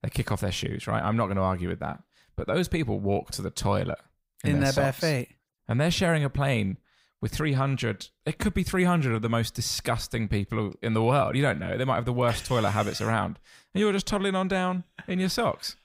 they kick off their shoes, right? I'm not going to argue with that. But those people walk to the toilet in, in their, their socks bare feet, and they're sharing a plane with three hundred. It could be three hundred of the most disgusting people in the world. You don't know. They might have the worst toilet habits around, and you're just toddling on down in your socks.